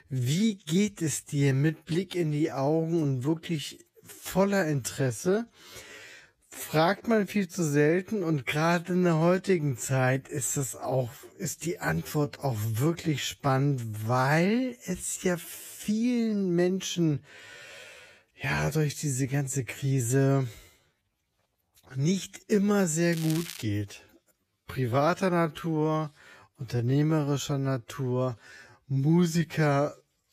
wie geht es dir mit Blick in die Augen und wirklich voller Interesse fragt man viel zu selten und gerade in der heutigen Zeit ist das auch ist die Antwort auch wirklich spannend weil es ja vielen Menschen ja durch diese ganze Krise nicht immer sehr gut geht privater Natur unternehmerischer Natur Musiker